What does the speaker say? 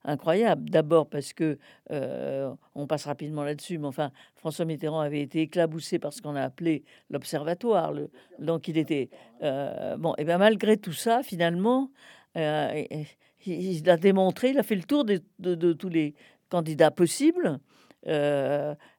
incroyable. D'abord parce que euh, on passe rapidement là-dessus, mais enfin, François Mitterrand avait été éclaboussé par ce qu'on a appelé l'observatoire. Le... Donc il était euh... bon. Et bien malgré tout ça, finalement, euh, et, et, il a démontré. Il a fait le tour de, de, de tous les candidats possibles.